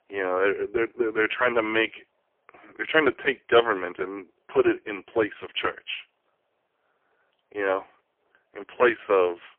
know they're they're they're trying to make they're trying to take government and put it in place of church you know in place of